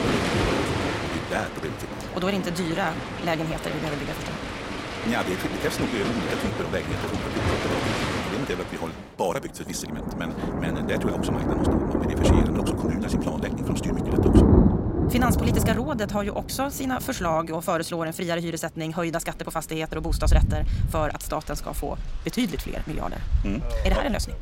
och villor och så. Och det är ju där problemet sitter. Och då är det inte dyra lägenheter vi behöver bygga i första hand? Ja, det, det krävs nog olika typer av lägenheter för olika kundgrupper helt enkelt. Problemet är väl att vi har bara byggt för ett visst segment. Men, men där tror jag också marknaden måste vara diversifierad men också kommuner i sin planläggning för de styr mycket detta också. Finanspolitiska rådet har ju också sina förslag och föreslår en friare hyresättning, höjda skatter på fastigheter och bostadsrätter för att staten ska få betydligt fler miljarder. Mm. Är det här ja, en lösning?